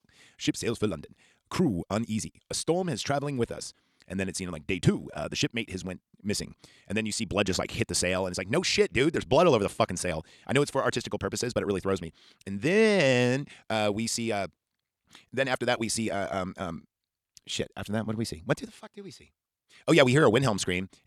ship sails for London. Crew uneasy. A storm has traveling with us." And then it's you know like day two. Uh, the shipmate has went missing. And then you see blood just like hit the sail, and it's like, "No shit, dude. There's blood all over the fucking sail." I know it's for artistical purposes, but it really throws me. And then uh, we see. Uh, then after that we see uh um, um shit after that what do we see what do the fuck do we see oh yeah we hear a windhelm scream